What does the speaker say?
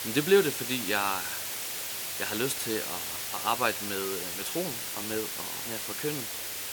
Men det blev det, fordi jeg, jeg har lyst til at, at arbejde med, med troen og med, og med at få